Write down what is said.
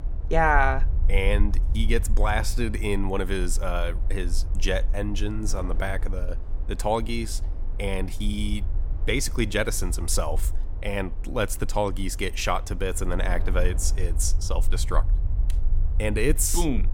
Yeah. And he gets blasted in one of his uh his jet engines on the back of the the tall geese, and he basically jettisons himself and lets the tall geese get shot to bits, and then activates its self destruct. And it's Boom.